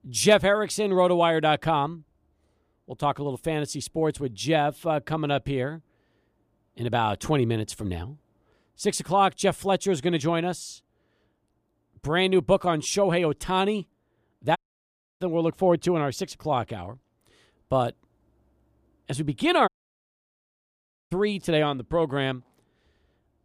jeff erickson rotawire.com we'll talk a little fantasy sports with jeff uh, coming up here in about 20 minutes from now six o'clock jeff fletcher is going to join us brand new book on shohei otani that's something we'll look forward to in our six o'clock hour but as we begin our, three today on the program